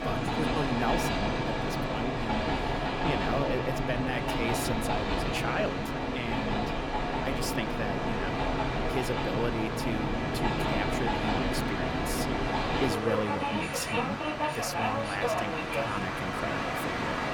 but Willie Nelson at this point. And you know, it, it's been that case since I was a child. and I just think that you know his ability to to capture the human experience is really what makes him. This long-lasting, iconic, incredible figure.